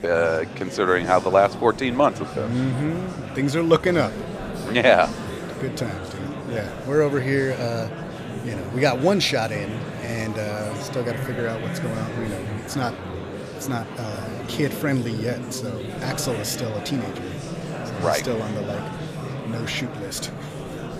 considering how the last 14 months have been. Mm-hmm. Things are looking up yeah good times dude yeah we're over here uh you know we got one shot in and uh still got to figure out what's going on we know it's not it's not uh kid friendly yet so axel is still a teenager so he's right. still on the like no shoot list